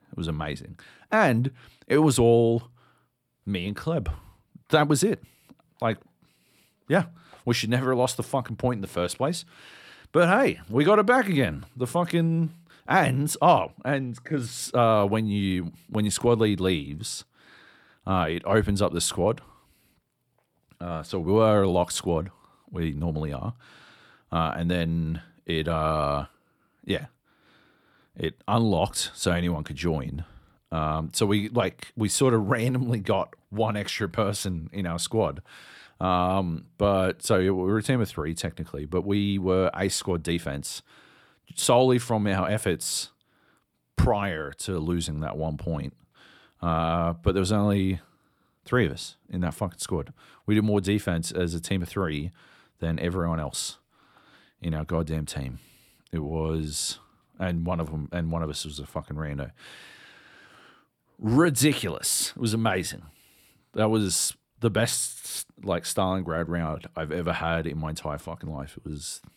It was amazing. And it was all me and Cleb. That was it. Like, yeah, we should never have lost the fucking point in the first place. But hey, we got it back again. The fucking and oh, and because uh, when you when your squad lead leaves. Uh, it opens up the squad uh, so we were a locked squad we normally are uh, and then it uh, yeah it unlocked so anyone could join. Um, so we like we sort of randomly got one extra person in our squad um, but so we were a team of three technically but we were a squad defense solely from our efforts prior to losing that one point. Uh, but there was only three of us in that fucking squad. We did more defense as a team of three than everyone else in our goddamn team. It was, and one of them, and one of us was a fucking rando. Ridiculous. It was amazing. That was the best like grad round I've ever had in my entire fucking life. It was